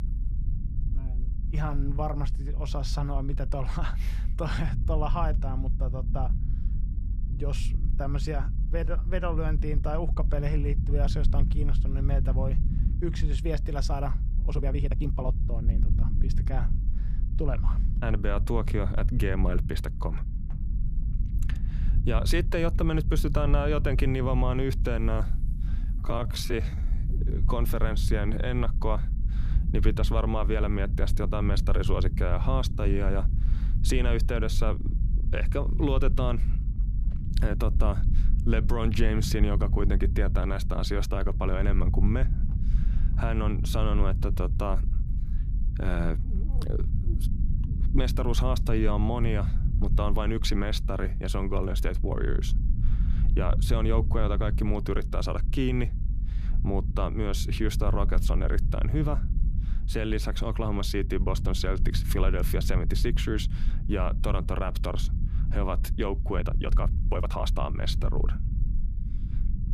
Mä en ihan varmasti osaa sanoa, mitä tuolla tolla haetaan, mutta tota, jos tämmöisiä vedonlyöntiin tai uhkapeleihin liittyviä asioita on kiinnostunut, niin meiltä voi yksityisviestillä saada osuvia vihjeitä kimppalottoon, niin tota, pistäkää tulemaan. nbatuokio Ja sitten, jotta me nyt pystytään nämä jotenkin nivamaan yhteen nämä kaksi konferenssien ennakkoa, niin pitäisi varmaan vielä miettiä jotain mestarisuosikkeja ja haastajia. Ja siinä yhteydessä ehkä luotetaan e, tota, Lebron Jamesin, joka kuitenkin tietää näistä asioista aika paljon enemmän kuin me. Hän on sanonut, että tota, mestaruushaastajia on monia, mutta on vain yksi mestari ja se on Golden State Warriors. Ja se on joukkue, jota kaikki muut yrittää saada kiinni, mutta myös Houston Rockets on erittäin hyvä. Sen lisäksi Oklahoma City, Boston Celtics, Philadelphia 76ers ja Toronto Raptors he ovat joukkueita, jotka voivat haastaa mestaruuden.